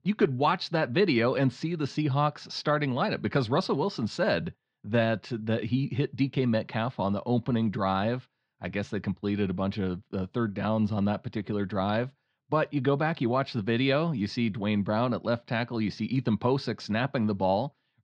You could watch that video and see the Seahawks starting lineup because Russell Wilson said that that he hit DK Metcalf on the opening drive. I guess they completed a bunch of uh, third downs on that particular drive. But you go back, you watch the video, you see Dwayne Brown at left tackle, you see Ethan Posick snapping the ball